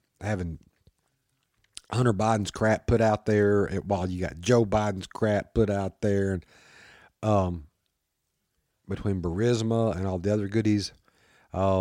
having Hunter Biden's crap put out there, while you got Joe Biden's crap put out there, and um, between barisma and all the other goodies,